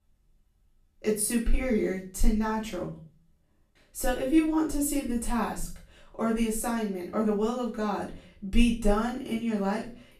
It's superior to natural. So, if you want to see the task or the assignment or the will of God be done in your life,